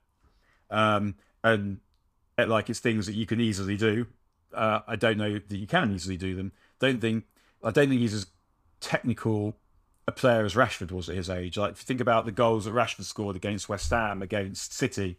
Um, and it, like it's things that you can easily do. Uh, I don't know that you can easily do them. Don't think. I don't think he's as technical a player as Rashford was at his age. Like if you think about the goals that Rashford scored against West Ham, against City